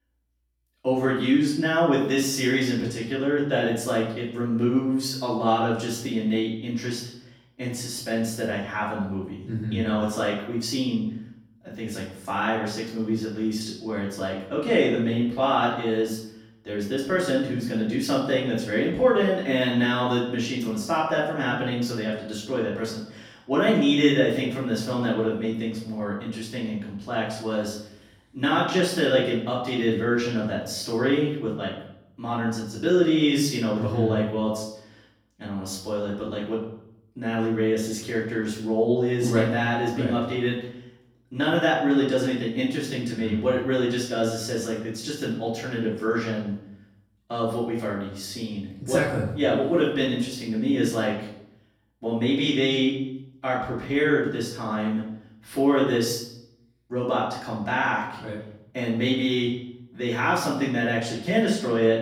Overused now with this series in particular, that it's like it removes a lot of just the innate interest and suspense that I have in the movie. Mm-hmm. You know, it's like we've seen, I think it's like five or six movies at least, where it's like, okay, the main plot is there's this person who's going to do something that's very important, and now the machines want to stop that from happening, so they have to destroy that person. What I needed, I think, from this film that would have made things more interesting and complex was not just a like an updated version of that story with like modern sensibilities you know with the mm-hmm. whole like well it's i don't want to spoil it but like what natalie reyes's character's role is right. in that is being right. updated none of that really does anything interesting to mm-hmm. me what it really just does is says like it's just an alternative version of what we've already seen exactly what, yeah what would have been interesting to me is like well maybe they are prepared this time for this Robot to come back, right. and maybe they have something that actually can destroy it,